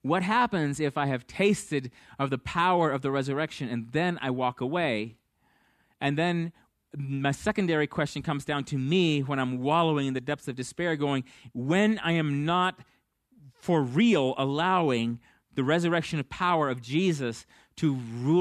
what happens if i have tasted of the power of the resurrection and then i walk away and then my secondary question comes down to me when i'm wallowing in the depths of despair going when i am not for real allowing the resurrection power of jesus to